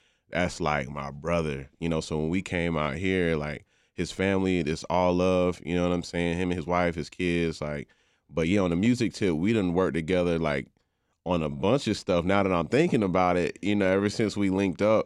like my brother you know so when we came out here like his family, it's all love, you know what I'm saying. Him and his wife, his kids, like. But yeah, on the music tip, we didn't work together like on a bunch of stuff. Now that I'm thinking about it, you know, ever since we linked up,